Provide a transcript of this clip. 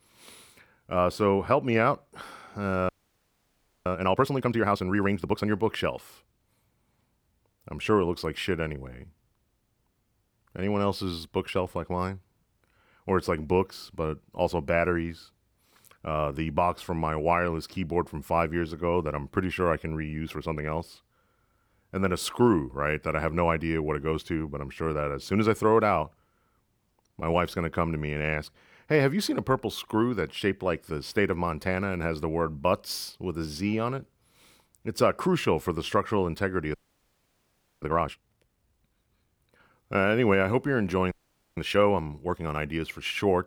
Uh, so help me out. Uh, and I'll personally come to your house and rearrange the books on your bookshelf. I'm sure it looks like shit anyway. Anyone else's bookshelf like mine? Or it's like books, but also batteries. Uh, the box from my wireless keyboard from five years ago that I'm pretty sure I can reuse for something else. And then a screw, right? That I have no idea what it goes to, but I'm sure that as soon as I throw it out, my wife's going to come to me and ask. Hey, have you seen a purple screw that's shaped like the state of Montana and has the word butts with a Z on it? It's uh, crucial for the structural integrity of the garage. Uh, anyway, I hope you're enjoying the show. I'm working on ideas for